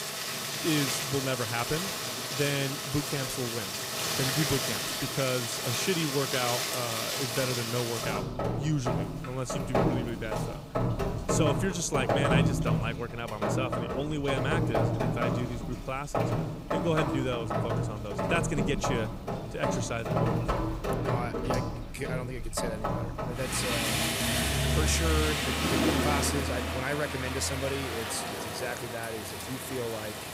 is will never happen, then boot camps will win. Yeah. Then do boot camps because a shitty workout uh, is better than no workout, usually, unless you do really, really bad stuff. So if you're just like, man, I just don't like working out by myself and the only way I'm active is if I do these group classes, then go ahead and do those and focus on those. If that's gonna get you to exercise and move, no, I, yeah, I don't think I could say that any better. That's uh, for sure. The, the group classes, I, when I recommend to somebody, it's it's exactly that. Is if you feel like